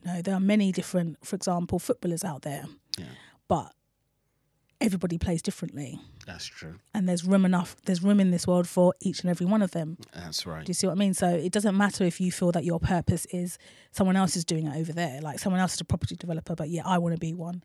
know, there are many different, for example, footballers out there, yeah. but Everybody plays differently. That's true. And there's room enough, there's room in this world for each and every one of them. That's right. Do you see what I mean? So it doesn't matter if you feel that your purpose is someone else is doing it over there. Like someone else is a property developer, but yeah, I want to be one.